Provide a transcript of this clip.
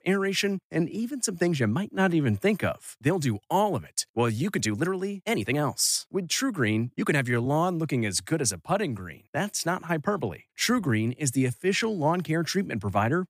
aeration, and even some things you might not even think of. They'll do all of it, while well, you can do literally anything else. With True Green, you can have your lawn looking as good as a putting green. That's not hyperbole. True green is the official lawn care treatment provider